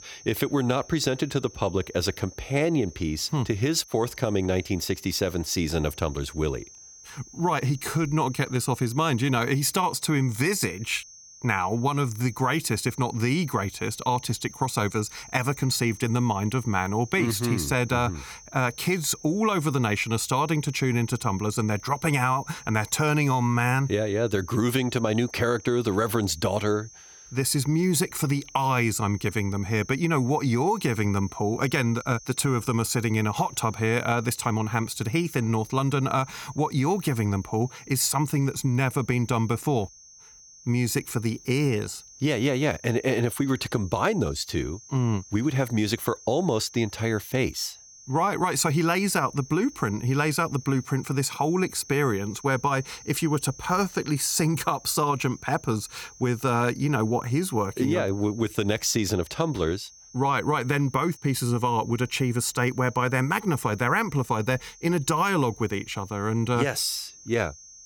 if it were not presented to the public as a companion piece hmm. to his forthcoming 1967 season of tumblers willie right he could not get this off his mind you know he starts to envisage now one of the greatest if not the greatest artistic crossovers ever conceived in the mind of man or beast mm-hmm, he said mm-hmm. uh, uh, kids all over the nation are starting to tune into tumblers and they're dropping out and they're turning on man. yeah yeah they're grooving to my new character the reverend's daughter this is music for the eyes i'm giving them here but you know what you're giving them paul again uh, the two of them are sitting in a hot tub here uh, this time on hampstead heath in north london uh, what you're giving them paul is something that's never been done before. Music for the ears. Yeah, yeah, yeah. And and if we were to combine those two, mm. we would have music for almost the entire face. Right, right. So he lays out the blueprint. He lays out the blueprint for this whole experience, whereby if you were to perfectly sync up Sergeant Pepper's with, uh, you know, what he's working. Yeah, like, w- with the next season of Tumblers. Right, right. Then both pieces of art would achieve a state whereby they're magnified, they're amplified, they're in a dialogue with each other. And uh, yes, yeah.